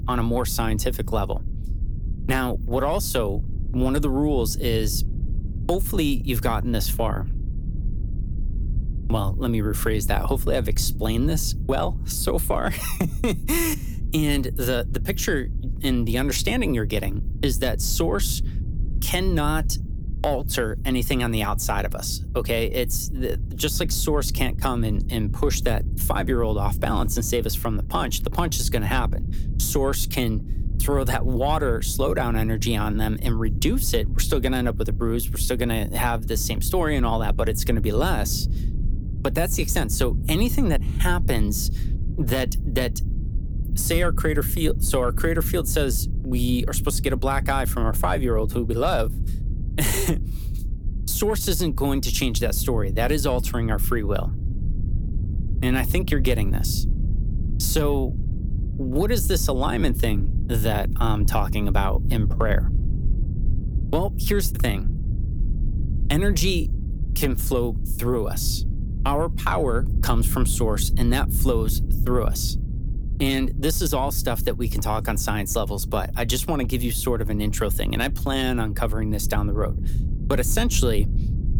on a more scientific level. Now, what also, one of the rules is hopefully you've gotten this far. Well, let me rephrase that. Hopefully, I've explained this well so far. And the the picture and the understanding you're getting is that source cannot alter anything on the outside of us. Okay, it's the, just like source can't come and and push that five year old off balance and save us from the punch. The punch is going to happen. Source can throw that water slowdown energy on them and reduce it. We're still going to end up with a bruise. We're still going to have the same story and all that, but it's going to be less. But that's the extent. So anything that happens that that. Say our creator field. So, our creator field says we are supposed to get a black eye from our five year old who we love. Source isn't going to change that story. That is altering our free will. And I think you're getting this. So, what is this alignment thing that I'm talking about in prayer? Well, here's the thing energy can flow through us, our power comes from source, and that flows through us. And this is all stuff that we can talk on science levels, but I just want to give you sort of an intro thing. And I plan on covering this down the road. But essentially,